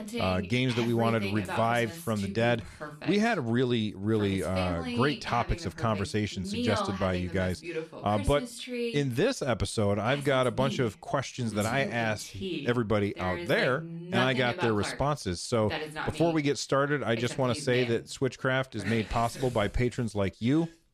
games that we wanted revived from the dead. We had really, really uh, great topics of conversation suggested by you guys. Uh, but in this episode, I've got a bunch of questions that I asked everybody out there. And I got their responses. So before we get started, I just want to say that Switchcraft is made possible by patrons like you.